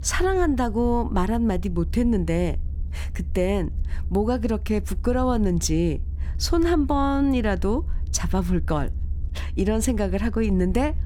사랑한다고 말 한마디 못했는데, 그땐 뭐가 그렇게 부끄러웠는지, 손한 번이라도 잡아볼 걸, 이런 생각을 하고 있는데,